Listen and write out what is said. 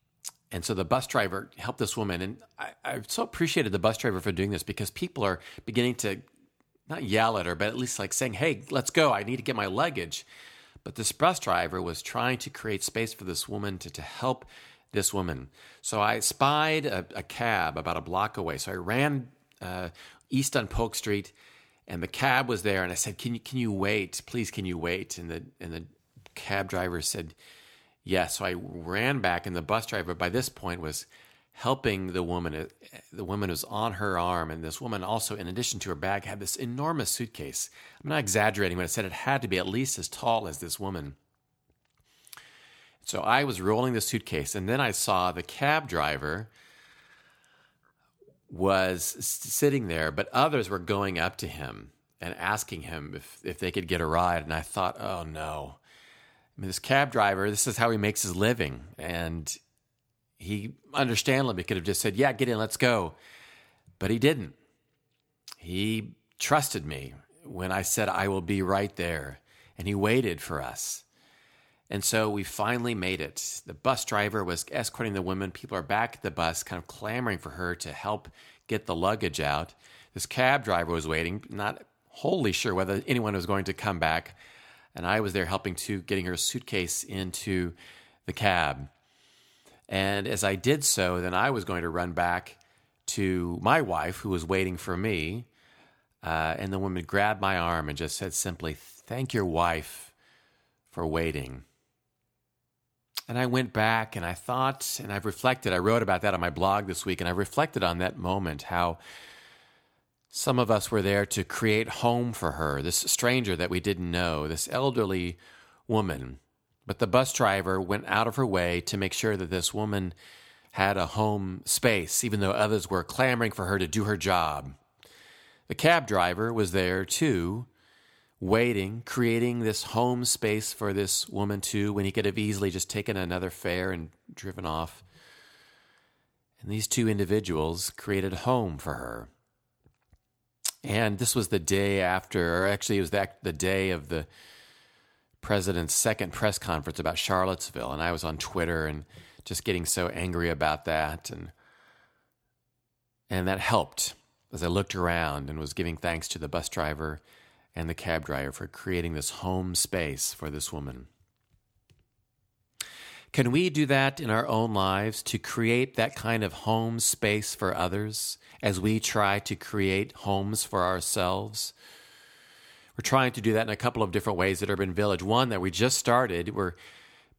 And so the bus driver helped this woman. And I, I so appreciated the bus driver for doing this because people are beginning to. Not yell at her, but at least like saying, "Hey, let's go." I need to get my luggage. But this bus driver was trying to create space for this woman to to help this woman. So I spied a, a cab about a block away. So I ran uh, east on Polk Street, and the cab was there. And I said, "Can you can you wait, please? Can you wait?" And the and the cab driver said, "Yes." Yeah. So I ran back, and the bus driver, by this point, was helping the woman the woman was on her arm and this woman also in addition to her bag had this enormous suitcase i'm not exaggerating when i said it had to be at least as tall as this woman so i was rolling the suitcase and then i saw the cab driver was sitting there but others were going up to him and asking him if if they could get a ride and i thought oh no I mean, this cab driver this is how he makes his living and he understand He could have just said, "Yeah, get in, let's go," but he didn't. He trusted me when I said I will be right there, and he waited for us. And so we finally made it. The bus driver was escorting the woman. People are back at the bus, kind of clamoring for her to help get the luggage out. This cab driver was waiting, not wholly sure whether anyone was going to come back, and I was there helping to getting her suitcase into the cab. And as I did so, then I was going to run back to my wife, who was waiting for me. Uh, and the woman grabbed my arm and just said simply, Thank your wife for waiting. And I went back and I thought, and I reflected, I wrote about that on my blog this week, and I reflected on that moment how some of us were there to create home for her, this stranger that we didn't know, this elderly woman. But the bus driver went out of her way to make sure that this woman had a home space, even though others were clamoring for her to do her job. The cab driver was there too, waiting, creating this home space for this woman too. When he could have easily just taken another fare and driven off, and these two individuals created a home for her. And this was the day after, or actually, it was that the day of the president's second press conference about charlottesville and i was on twitter and just getting so angry about that and and that helped as i looked around and was giving thanks to the bus driver and the cab driver for creating this home space for this woman can we do that in our own lives to create that kind of home space for others as we try to create homes for ourselves we're trying to do that in a couple of different ways at Urban Village. One that we just started, we're